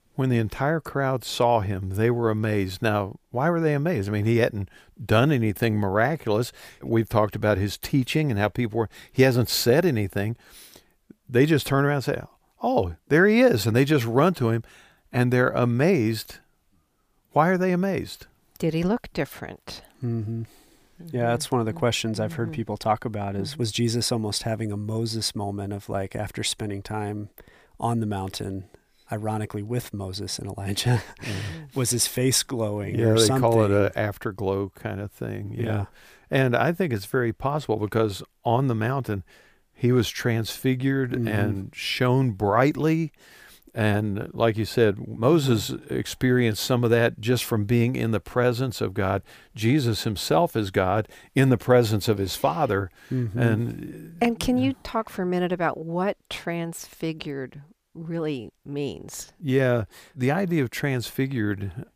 When the entire crowd saw him, they were amazed. Now, why were they amazed? I mean, he hadn't done anything miraculous. We've talked about his teaching and how people were, he hasn't said anything. They just turn around and say, Oh, there he is. And they just run to him and they're amazed. Why are they amazed? Did he look different? Mm hmm yeah that's one of the questions i've heard people talk about is was jesus almost having a moses moment of like after spending time on the mountain ironically with moses and elijah mm-hmm. was his face glowing yeah or they something? call it an afterglow kind of thing yeah. yeah and i think it's very possible because on the mountain he was transfigured mm-hmm. and shone brightly and like you said, Moses experienced some of that just from being in the presence of God. Jesus himself is God in the presence of his Father. Mm-hmm. And, and can you, know. you talk for a minute about what transfigured really means? Yeah, the idea of transfigured